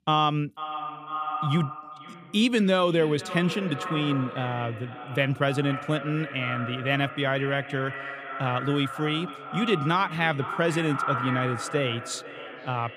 Um, you even though there was tension between uh, the then president Clinton and the then FBI director uh, Louis Free, you did not have the president of the United States, uh,